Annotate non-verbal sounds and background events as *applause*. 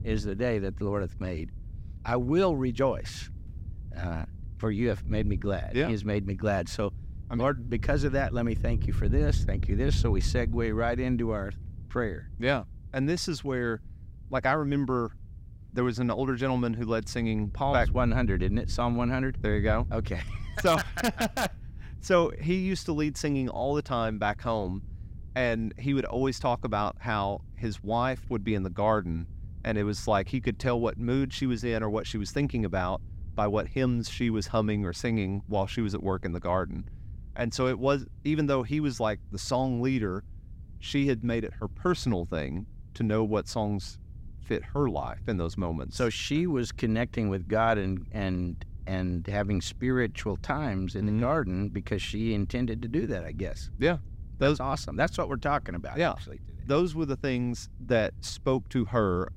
is the day that the lord hath made. i will rejoice uh, for you have made me glad. Yeah. he has made me glad. so, I mean, lord, because of that, let me thank you for this. thank you this. so we segue right into our prayer. yeah and this is where like i remember there was an older gentleman who led singing psalm back... 100 isn't it psalm 100 there you go okay so *laughs* so he used to lead singing all the time back home and he would always talk about how his wife would be in the garden and it was like he could tell what mood she was in or what she was thinking about by what hymns she was humming or singing while she was at work in the garden and so it was even though he was like the song leader she had made it her personal thing to know what songs fit her life in those moments. So she was connecting with God and and, and having spiritual times in mm-hmm. the garden because she intended to do that, I guess. Yeah. That's those, awesome. That's what we're talking about yeah. actually. Today. Those were the things that spoke to her